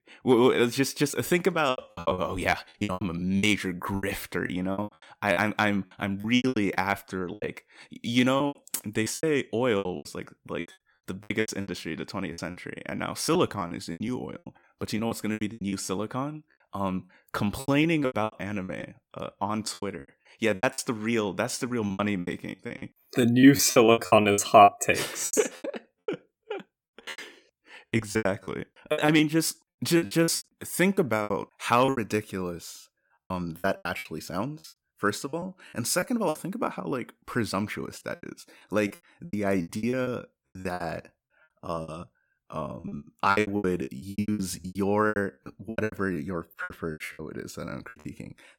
wait, wait, wait. just just think about oh, oh, yeah. You know, I'm a major grifter, you know. I I I'm, I'm I'm really after like you know, they say oil was like like the biggest industry of the 20th century and now silicon is the new oil. But you know what's going to be the new silicon? Um complaining about anime uh, on Twitter. Yeah, that's the real that's the real money-making thing. The new silicon is hot takes. exactly i mean just, just just think about how ridiculous um, that actually sounds first of all and second of all think about how like presumptuous that is like the idea that uh um i would use your whatever your preferred show it is that i'm critiquing